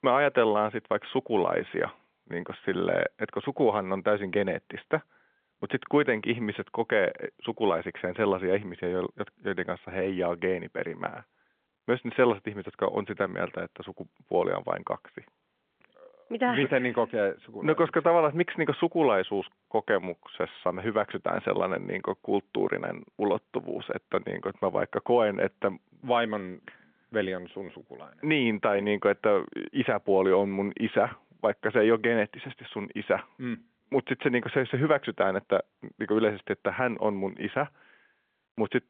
me ajatellaan sitten vaikka sukulaisia, niin sille, että kun sukuhan on täysin geneettistä, mutta sitten kuitenkin ihmiset kokee sukulaisikseen sellaisia ihmisiä, joiden kanssa heijaa geeniperimää. Myös sellaiset ihmiset, jotka on sitä mieltä, että sukupuoli on vain kaksi. Mitä? Miten niin kokee sukulaisuus? No, koska tavallaan, että miksi niinku sukulaisuuskokemuksessa me hyväksytään sellainen niinku kulttuurinen ulottuvuus, että, niinku, että mä vaikka koen, että... Vaimon veli on sun sukulainen. Niin, tai niinku, että isäpuoli on mun isä, vaikka se ei ole geneettisesti sun isä. Mm. Mutta sitten se, niinku, se, se hyväksytään, että niinku yleisesti että hän on mun isä. Mutta